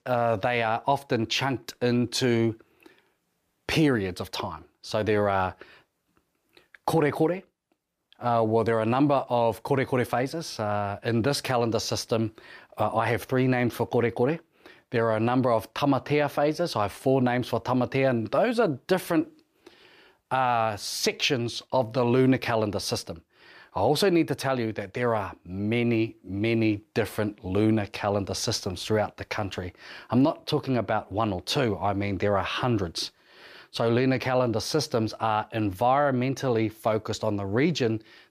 uh, they are often chunked into periods of time so there are kore kore uh, well, there are a number of Kore Kore phases. Uh, in this calendar system, uh, I have three names for Kore Kore. There are a number of Tamatea phases. I have four names for Tamatea, and those are different uh, sections of the lunar calendar system. I also need to tell you that there are many, many different lunar calendar systems throughout the country. I'm not talking about one or two, I mean, there are hundreds. So lunar calendar systems are environmentally focused on the region